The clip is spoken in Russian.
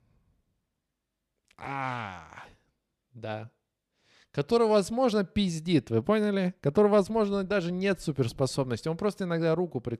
А-а-а! Да. Который, возможно, пиздит, вы поняли? Который, возможно, даже нет суперспособности. Он просто иногда руку